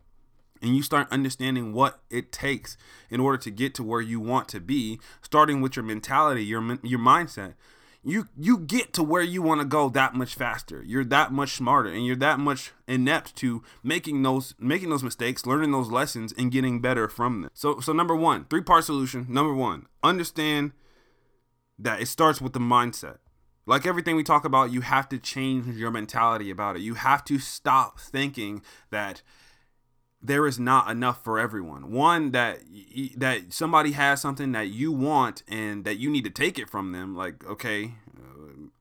and you start understanding what it takes in order to get to where you want to be, starting with your mentality, your your mindset. You, you get to where you want to go that much faster you're that much smarter and you're that much inept to making those making those mistakes learning those lessons and getting better from them so so number 1 three part solution number 1 understand that it starts with the mindset like everything we talk about you have to change your mentality about it you have to stop thinking that there is not enough for everyone one that that somebody has something that you want and that you need to take it from them like okay